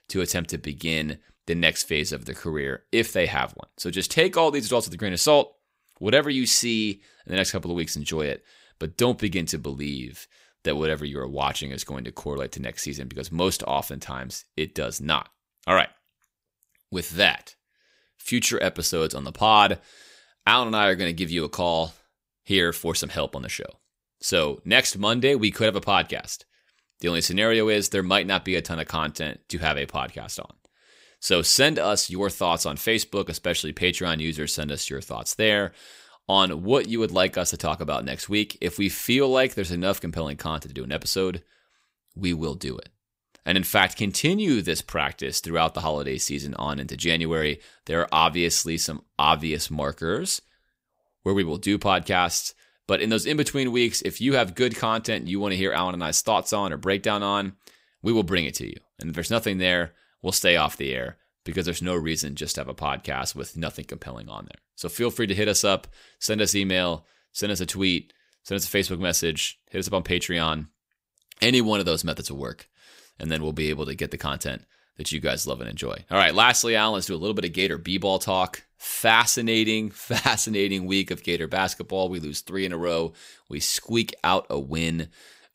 to attempt to begin. The next phase of their career, if they have one. So just take all these results with a grain of salt. Whatever you see in the next couple of weeks, enjoy it, but don't begin to believe that whatever you are watching is going to correlate to next season, because most oftentimes it does not. All right. With that, future episodes on the pod, Alan and I are going to give you a call here for some help on the show. So next Monday we could have a podcast. The only scenario is there might not be a ton of content to have a podcast on. So, send us your thoughts on Facebook, especially Patreon users. Send us your thoughts there on what you would like us to talk about next week. If we feel like there's enough compelling content to do an episode, we will do it. And in fact, continue this practice throughout the holiday season on into January. There are obviously some obvious markers where we will do podcasts. But in those in between weeks, if you have good content you want to hear Alan and I's thoughts on or breakdown on, we will bring it to you. And if there's nothing there, We'll stay off the air because there's no reason just to have a podcast with nothing compelling on there. So feel free to hit us up, send us email, send us a tweet, send us a Facebook message, hit us up on Patreon. Any one of those methods will work, and then we'll be able to get the content that you guys love and enjoy. All right. Lastly, Alan, let's do a little bit of Gator B-ball talk. Fascinating, fascinating week of Gator basketball. We lose three in a row. We squeak out a win